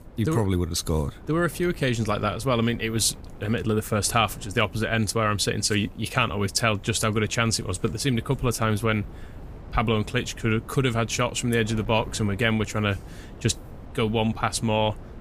you there probably were, would have scored. There were a few occasions like that as well. I mean, it was middle of the first half, which is the opposite end to where I'm sitting, so you, you can't always tell just how good a chance it was. But there seemed a couple of times when Pablo and Klitsch could have, could have had shots from the edge of the box, and again, we're trying to just go one pass more.